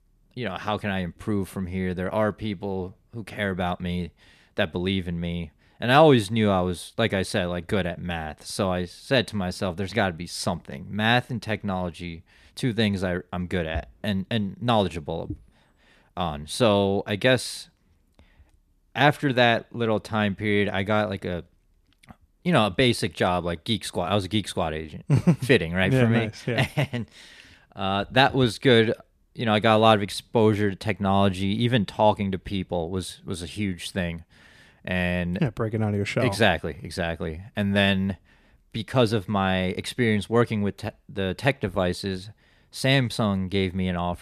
you know how can i improve from here there are people who care about me that believe in me and i always knew i was like i said like good at math so i said to myself there's got to be something math and technology two things I, I'm good at and, and knowledgeable on so I guess after that little time period I got like a you know a basic job like geek squad I was a geek squad agent fitting right yeah, for me nice. yeah. and uh, that was good you know I got a lot of exposure to technology even talking to people was was a huge thing and yeah, breaking out of your show. exactly exactly and then because of my experience working with te- the tech devices, Samsung gave me an